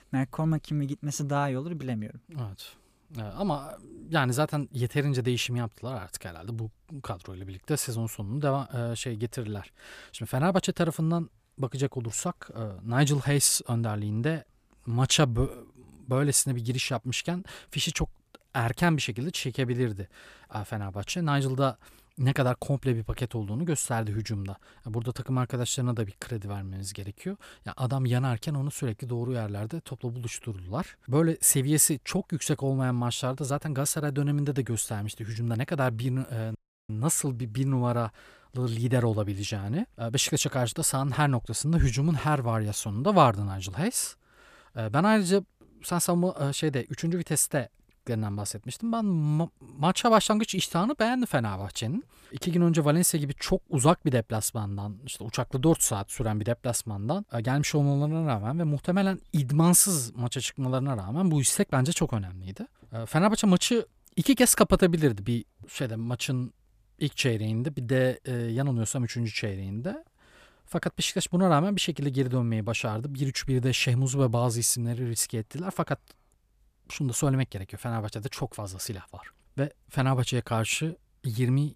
McCormack'in mi gitmesi daha iyi olur bilemiyorum. Evet. ama yani zaten yeterince değişim yaptılar artık herhalde. Bu kadro ile birlikte sezon sonunu e, şey getirirler. Şimdi Fenerbahçe tarafından bakacak olursak Nigel Hayes önderliğinde maça bö- böylesine bir giriş yapmışken fişi çok erken bir şekilde çekebilirdi Fenerbahçe. Nigel da ne kadar komple bir paket olduğunu gösterdi hücumda. Burada takım arkadaşlarına da bir kredi vermeniz gerekiyor. ya yani adam yanarken onu sürekli doğru yerlerde topla buluşturdular. Böyle seviyesi çok yüksek olmayan maçlarda zaten Galatasaray döneminde de göstermişti. Hücumda ne kadar bir, nasıl bir, bir numaralı lider olabileceğini. Beşiktaş'a karşı da her noktasında hücumun her varyasyonunda vardı Nigel Hayes. Ben ayrıca sen savunma şeyde 3. viteste bahsetmiştim. Ben ma- maça başlangıç iştahını beğendi Fenerbahçe'nin. İki gün önce Valencia gibi çok uzak bir deplasmandan işte uçakla dört saat süren bir deplasmandan e- gelmiş olmalarına rağmen ve muhtemelen idmansız maça çıkmalarına rağmen bu istek bence çok önemliydi. E- Fenerbahçe maçı iki kez kapatabilirdi bir şeyde maçın ilk çeyreğinde bir de e- yanılmıyorsam üçüncü çeyreğinde fakat Beşiktaş buna rağmen bir şekilde geri dönmeyi başardı. 1-3-1'de Şehmuz ve bazı isimleri riske ettiler fakat şunu da söylemek gerekiyor. Fenerbahçe'de çok fazla silah var ve Fenerbahçe'ye karşı 20